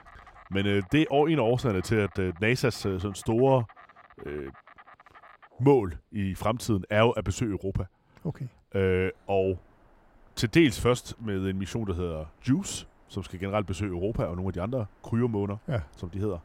Men øh, det er en af årsagerne til, at øh, NASA's øh, sådan store øh, mål i fremtiden er at besøge Europa. Okay. Øh, og til dels først med en mission, der hedder JUICE, som skal generelt besøge Europa og nogle af de andre kryomåner, ja. som de hedder.